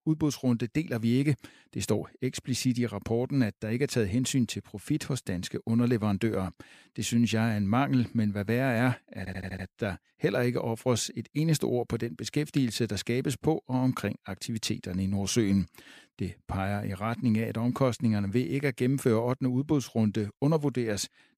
udbudsrunde deler vi ikke. Det står eksplicit i rapporten, at der ikke er taget hensyn til profit hos danske underleverandører. Det synes jeg er en mangel, men hvad værre er, at der heller ikke ofres et eneste ord på den beskæftigelse, der skabes på og omkring aktiviteterne i Nordsøen. Det peger i retning af, at omkostningerne ved ikke at gennemføre 8. udbudsrunde undervurderes,